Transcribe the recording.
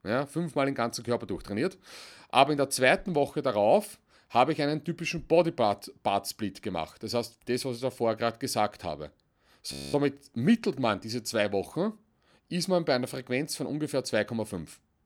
Ja, Fünfmal den ganzen Körper durchtrainiert, aber in der zweiten Woche darauf habe ich einen typischen Bodypart-Split gemacht. Das heißt, das, was ich davor gerade gesagt habe. Somit mittelt man diese zwei Wochen, ist man bei einer Frequenz von ungefähr 2,5.